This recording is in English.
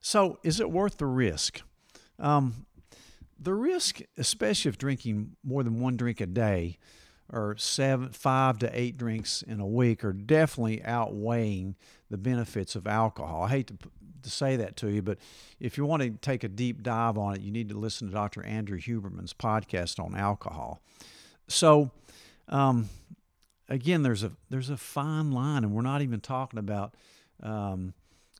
so is it worth the risk um the risk especially if drinking more than one drink a day or seven, five to eight drinks in a week are definitely outweighing the benefits of alcohol. I hate to, p- to say that to you, but if you want to take a deep dive on it, you need to listen to Dr. Andrew Huberman's podcast on alcohol. So um, again, there's a there's a fine line, and we're not even talking about, um,